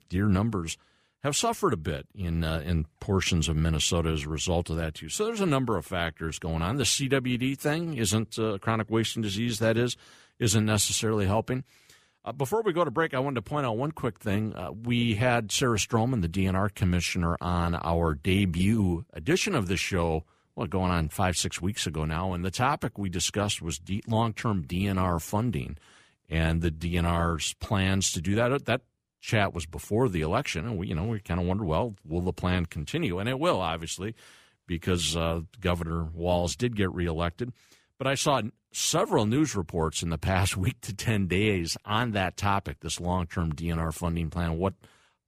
deer numbers. Have suffered a bit in uh, in portions of Minnesota as a result of that too. So there's a number of factors going on. The CWD thing isn't uh, chronic wasting disease that is, isn't necessarily helping. Uh, before we go to break, I wanted to point out one quick thing. Uh, we had Sarah Stroman, the DNR Commissioner, on our debut edition of the show. What well, going on five six weeks ago now, and the topic we discussed was long term DNR funding and the DNR's plans to do that. That. Chat was before the election, and we, you know, we kind of wondered, well, will the plan continue? And it will, obviously, because uh, Governor Walls did get reelected. But I saw several news reports in the past week to 10 days on that topic, this long term DNR funding plan. What,